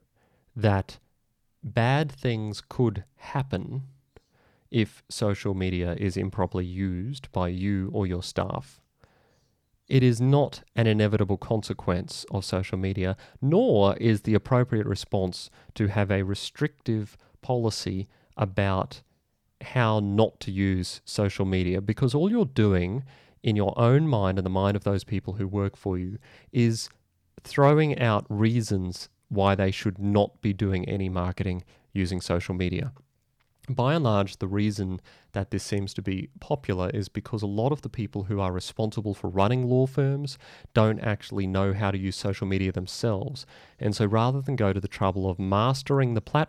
that bad things could happen if social media is improperly used by you or your staff. It is not an inevitable consequence of social media, nor is the appropriate response to have a restrictive policy about how not to use social media, because all you're doing in your own mind and the mind of those people who work for you is throwing out reasons why they should not be doing any marketing using social media. By and large the reason that this seems to be popular is because a lot of the people who are responsible for running law firms don't actually know how to use social media themselves. And so rather than go to the trouble of mastering the